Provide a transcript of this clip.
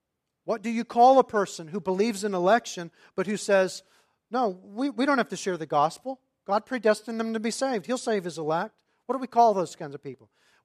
What do you call a person who believes in election, but who says, no, we, we don't have to share the gospel. God predestined them to be saved. He'll save His elect. What do we call those kinds of people?